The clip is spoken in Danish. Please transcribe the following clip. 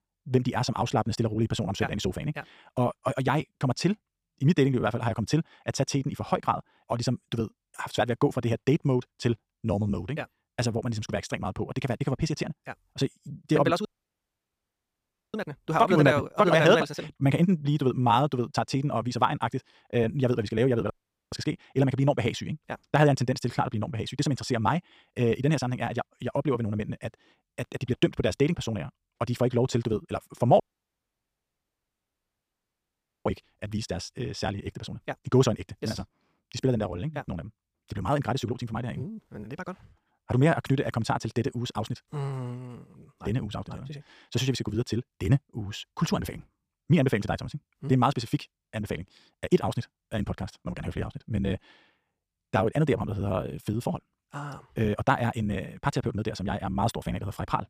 hvem de er som afslappende, stille og rolige personer om søndagen ja. i sofaen. Ikke? Ja. Og og, og, jeg kommer til, i mit datingliv i hvert fald, har jeg kommet til at tage teten i for høj grad, og ligesom, du ved, har haft svært ved at gå fra det her date mode til normal mode, ikke? Ja. Altså, hvor man ligesom skulle være ekstremt meget på, og det kan være, det kan være irriterende. Ja. Og så, altså, det er Men op... vel også udmattende? Du har oplevet den der, u- der udmattelse p- selv. Man kan enten blive, du ved, meget, du ved, tager teten og viser vejen-agtigt, jeg ved, hvad vi skal lave, jeg ved, hvad der skal ske, eller man kan blive enormt behagsyg. Ikke? Ja. Der havde jeg en tendens til klart at blive enormt behagsyg. Det, som interesserer mig øh, i den her sammenhæng, er, at jeg, jeg oplever ved nogle af mændene, at, at, at de bliver dømt på deres datingpersoner, og de får ikke lov til, du ved, eller formår ikke at vise deres øh, særlige ægte personer. Ja. De går så en ægte. Yes. Men altså, de spiller den der rolle, ikke? Ja. nogle af dem. Det blev meget en grædde psykologteam for mig, det her egentlig. Mm, men det er bare godt. Har du mere at knytte af kommentarer til dette uges afsnit? Mm, nej. Denne uges afsnit. Nej, synes jeg ikke. Så synes jeg, at vi skal gå videre til denne uges kulturanbefaling. Min anbefaling til dig, Thomas. Ikke? Mm. Det er en meget specifik anbefaling af et afsnit af en podcast. Man må gerne høre flere afsnit. Men øh, der er jo et andet DR-program, der hedder øh, Fede Forhold. Ah. Øh, og der er en øh, parterapeut med der, som jeg er meget stor fan af, der hedder Frej Pral.